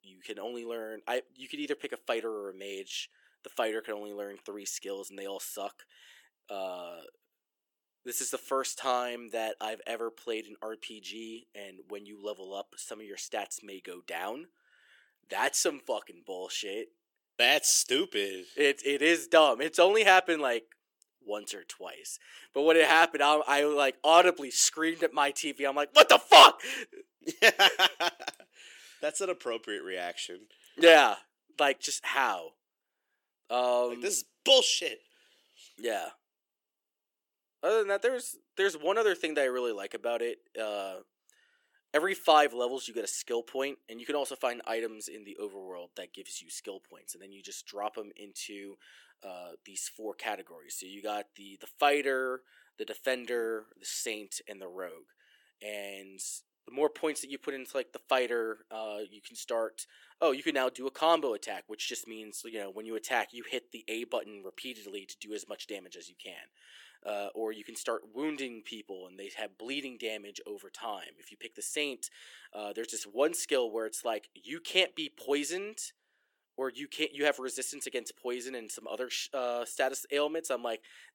you can only learn. I you could either pick a fighter or a mage. The fighter can only learn three skills, and they all suck. Uh, this is the first time that I've ever played an RPG, and when you level up, some of your stats may go down. That's some fucking bullshit. That's stupid. It, it is dumb. It's only happened like once or twice, but when it happened, I, I like audibly screamed at my TV. I'm like, what the fuck? That's an appropriate reaction. Yeah. Like just how, um, like this is bullshit. Yeah. Other than that, there's, there's one other thing that I really like about it. Uh, every five levels you get a skill point and you can also find items in the overworld that gives you skill points and then you just drop them into uh, these four categories so you got the the fighter the defender the saint and the rogue and the more points that you put into like the fighter uh, you can start oh you can now do a combo attack which just means you know when you attack you hit the a button repeatedly to do as much damage as you can uh, or you can start wounding people, and they have bleeding damage over time. If you pick the saint, uh, there's this one skill where it's like you can't be poisoned, or you can't you have resistance against poison and some other sh- uh, status ailments. I'm like,